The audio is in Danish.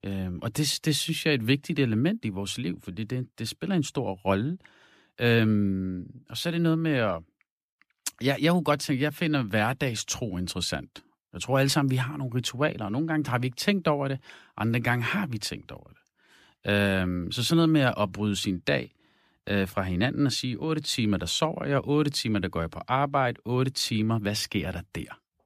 Mm. Øh, og det, det synes jeg er et vigtigt element i vores liv, for det, det spiller en stor rolle. Øh, og så er det noget med at. Jeg, jeg kunne godt tænke, jeg finder hverdags tro interessant. Jeg tror alle sammen, vi har nogle ritualer, og nogle gange har vi ikke tænkt over det, og andre gange har vi tænkt over det. Øh, så sådan noget med at bryde sin dag fra hinanden og sige, 8 timer der sover jeg, 8 timer der går jeg på arbejde, 8 timer, hvad sker der der?